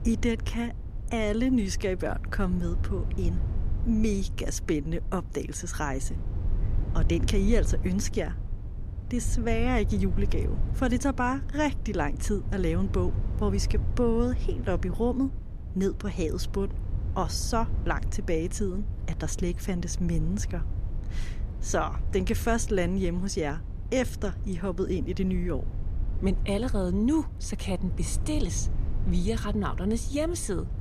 I den kan alle nysgerrige børn komme med på en mega spændende opdagelsesrejse. Og den kan I altså ønske jer. Det er ikke i julegave, for det tager bare rigtig lang tid at lave en bog, hvor vi skal både helt op i rummet, ned på havets bund, og så langt tilbage i tiden, at der slet ikke fandtes mennesker. Så den kan først lande hjemme hos jer, efter I hoppet ind i det nye år. Men allerede nu, så kan den bestilles via Radionauternes hjemmeside.